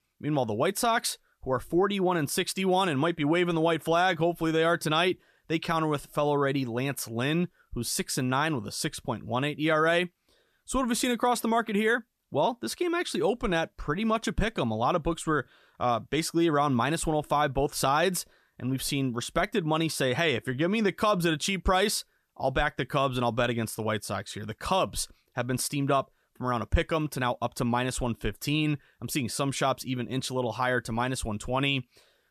Meanwhile, the White Sox, who are forty one and sixty one and might be waving the white flag, hopefully they are tonight. They counter with fellow righty Lance Lynn, who's six and nine with a six point one eight ERA. So what have we seen across the market here? Well, this game actually opened at pretty much a pick 'em. A lot of books were uh, basically around minus one hundred five both sides, and we've seen respected money say, "Hey, if you're giving me the Cubs at a cheap price." I'll back the Cubs and I'll bet against the White Sox here. The Cubs have been steamed up from around a pick'em to now up to minus 115. I'm seeing some shops even inch a little higher to minus 120.